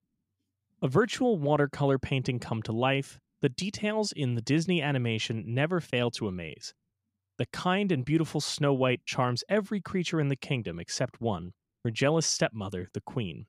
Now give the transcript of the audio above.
"A virtual watercolor painting come to life. The details in the Disney animation never fail to amaze." the kind and beautiful snow-white charms every creature in the kingdom except one her jealous stepmother the queen